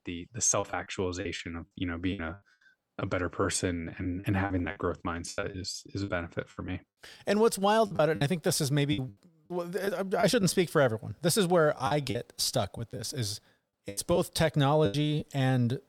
the the self-actualization of, you know, being a, a better person and, and having that growth mindset is is a benefit for me. And what's wild about it and I think this is maybe I shouldn't speak for everyone. This is where I get stuck with this is it's both technology and